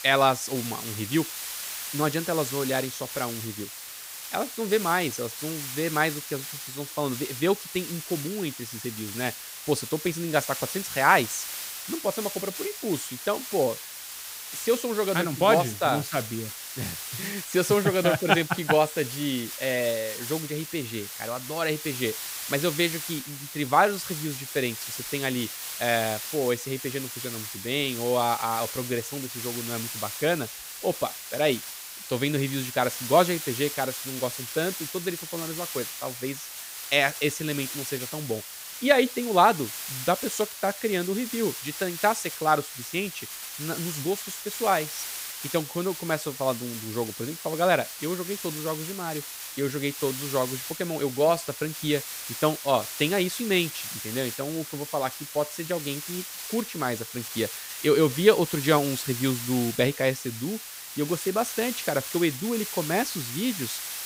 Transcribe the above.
elas... ou uma, um review, não adianta elas olharem só para um review. Elas precisam ver mais, elas precisam ver mais o que as outras pessoas estão falando, ver, ver o que tem em comum entre esses reviews, né? Pô, se eu tô pensando em gastar 400 reais, não pode ser uma compra por impulso. Então, pô, se eu sou um jogador ah, que pode? gosta... não pode? não sabia. Se eu sou um jogador, por exemplo, que gosta de é, jogo de RPG, cara, eu adoro RPG, mas eu vejo que entre vários reviews diferentes você tem ali, é, pô, esse RPG não funciona muito bem, ou a, a progressão desse jogo não é muito bacana, opa, aí Tô vendo reviews de caras que gostam de RPG, caras que não gostam tanto, e todos eles estão falando a mesma coisa. Talvez esse elemento não seja tão bom. E aí tem o lado da pessoa que tá criando o review, de tentar ser claro o suficiente nos gostos pessoais. Então, quando eu começo a falar de um jogo, por exemplo, que falo, galera, eu joguei todos os jogos de Mario. Eu joguei todos os jogos de Pokémon. Eu gosto da franquia. Então, ó, tenha isso em mente, entendeu? Então, o que eu vou falar aqui pode ser de alguém que curte mais a franquia. Eu, eu vi outro dia uns reviews do BRKS Edu e eu gostei bastante, cara, porque o Edu ele começa os vídeos